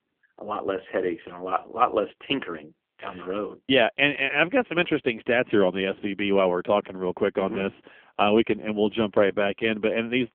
a lot less headaches and a lot a lot less tinkering down the road yeah and, and i've got some interesting stats here on the svb while we're talking real quick on mm-hmm. this uh, we can and we'll jump right back in but and these